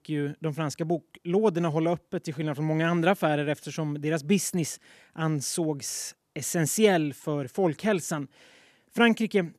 ju de franska boklådorna hålla öppet till skillnad från många andra affärer eftersom deras business ansågs essentiell för folkhälsan. Frankrike